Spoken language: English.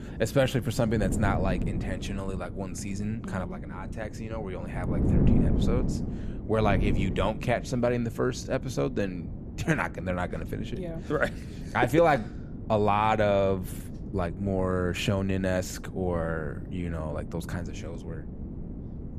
especially for something that's not like intentionally like one season, mm-hmm. kind of like an odd tax, you know, where you only have like thirteen episodes where like if you don't catch somebody in the first episode, then they're not gonna they're not gonna finish it, Yeah, right, I feel like a lot of. Like more Shonen esque, or you know, like those kinds of shows where